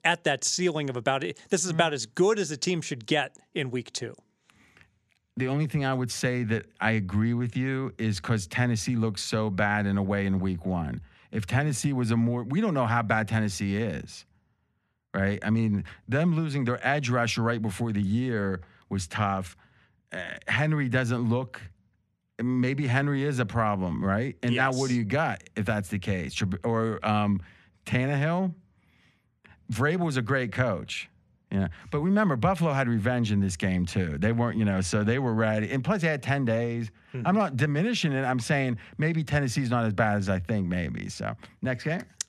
at that ceiling of about. This is mm-hmm. about as good as the team should get in week two. The only thing I would say that I agree with you is because Tennessee looks so bad in a way in week one. If Tennessee was a more, we don't know how bad Tennessee is, right? I mean, them losing their edge rusher right before the year was tough. Uh, Henry doesn't look. Maybe Henry is a problem, right? And yes. now what do you got if that's the case? Or um, Tannehill? Vrabel was a great coach. Yeah, but remember Buffalo had revenge in this game too. They weren't, you know, so they were ready. And plus they had ten days. Mm-hmm. I'm not diminishing it. I'm saying maybe Tennessee's not as bad as I think. Maybe so. Next game.